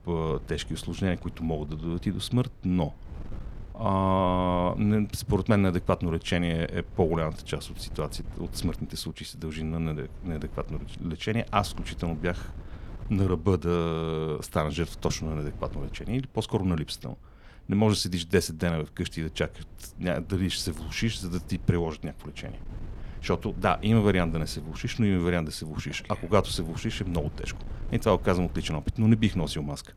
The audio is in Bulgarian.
тежки осложнения, които могат да доведат и до смърт, но uh, не, според мен неадекватно лечение е по-голямата част от ситуацията, от смъртните случаи се дължи на неадекватно лечение. Аз включително бях на ръба да стана жертва точно на неадекватно лечение или по-скоро на липсата. Не можеш да седиш 10 дена в къщи и да чакаш дали ще се влушиш, за да ти приложат някакво лечение. Защото да, има вариант да не се влушиш, но има вариант да се влушиш. Okay. А когато се влушиш, е много тежко. И това казвам, отличен опит, но не бих носил маска.